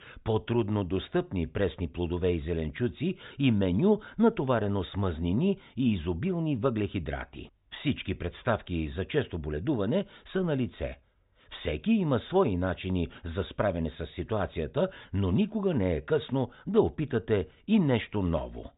по труднодостъпни достъпни пресни плодове и зеленчуци и меню натоварено с мъзнини и изобилни въглехидрати. Всички представки за често боледуване са на лице. Всеки има свои начини за справяне с ситуацията, но никога не е късно да опитате и нещо ново.